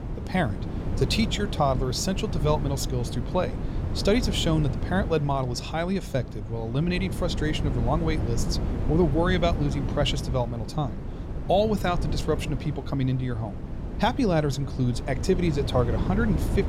the parent, to teach your toddler essential developmental skills through play. Studies have shown that the parent led model is highly effective while eliminating frustration over long wait lists or the worry about losing precious developmental time, all without the disruption of people coming into your home. Happy Ladders includes activities that target